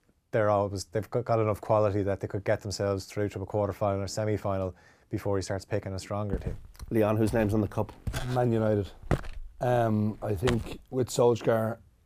They're always, they've got enough quality that they could get themselves through to a quarter-final or semi-final before he starts picking a stronger team. Leon, whose name's on the cup? Man United. Um, I think with Solskjaer,